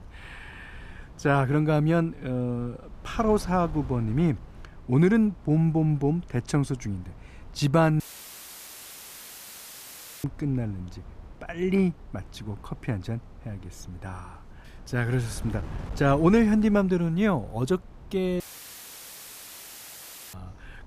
자 그런가 하면 어, 8549번님이 오늘은 봄봄봄 대청소 중인데 집안 끝날는지 빨리 마치고 커피 한잔 해야겠습니다. 자 그러셨습니다. 자 오늘 현디맘대로는요 어저께